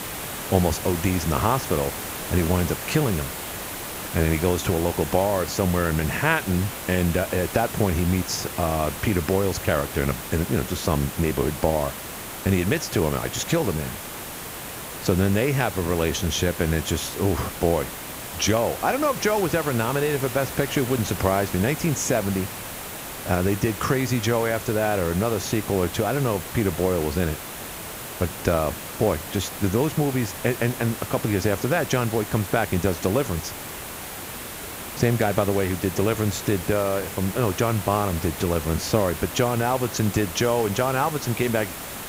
almost od's in the hospital and he winds up killing him and then he goes to a local bar somewhere in Manhattan, and uh, at that point he meets uh, Peter Boyle's character in a, in a you know just some neighborhood bar, and he admits to him, "I just killed a man." So then they have a relationship, and it's just oh boy, Joe. I don't know if Joe was ever nominated for Best Picture. It wouldn't surprise me. Nineteen seventy, uh, they did Crazy Joe after that, or another sequel or two. I don't know if Peter Boyle was in it, but uh, boy, just those movies. And and, and a couple years after that, John Voight comes back and does Deliverance. Same guy, by the way, who did Deliverance? Did uh, if no oh, John Bonham did Deliverance? Sorry, but John Alvinson did Joe, and John Alvinson came back